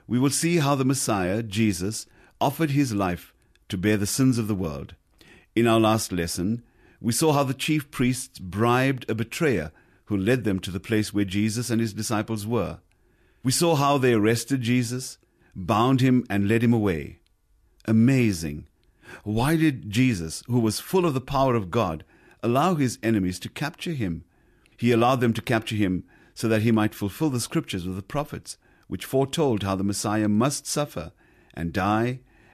we will see how the Messiah, Jesus, offered his life to bear the sins of the world. In our last lesson, we saw how the chief priests bribed a betrayer who led them to the place where Jesus and his disciples were. We saw how they arrested Jesus, bound him, and led him away. Amazing! Why did Jesus, who was full of the power of God, allow his enemies to capture him? He allowed them to capture him so that he might fulfill the scriptures of the prophets, which foretold how the Messiah must suffer and die